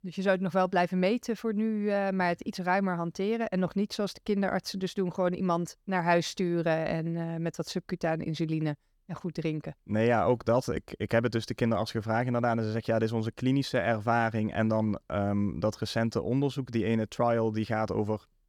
dus je zou het nog wel blijven meten voor nu, uh, maar het iets ruimer hanteren en nog niet zoals de kinderartsen dus doen, gewoon iemand naar huis sturen en uh, met wat subcutane insuline en goed drinken. Nee ja, ook dat. Ik, ik heb het dus de kinderarts gevraagd inderdaad en ze zegt ja dit is onze klinische ervaring en dan um, dat recente onderzoek, die ene trial die gaat over